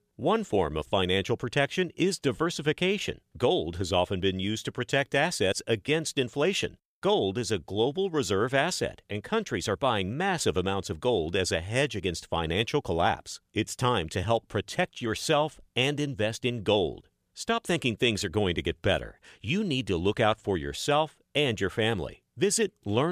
One form of financial protection is diversification. Gold has often been used to protect assets against inflation. Gold is a global reserve asset, and countries are buying massive amounts of gold as a hedge against financial collapse. It's time to help protect yourself and invest in gold. Stop thinking things are going to get better. You need to look out for yourself. And your family. Visit